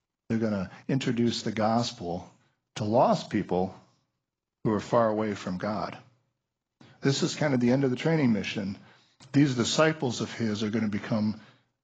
They're going to introduce the gospel to lost people who are far away from God. This is kind of the end of the training mission. These disciples of his are going to become